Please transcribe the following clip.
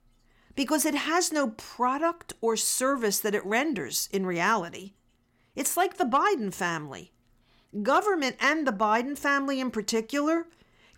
because it has no product or service that it renders in reality. It's like the Biden family. Government and the Biden family in particular